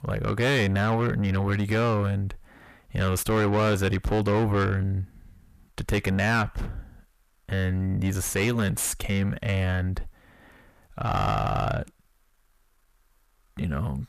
like okay now we're you know where'd he go and you know the story was that he pulled over and to take a nap and these assailants came and uh you know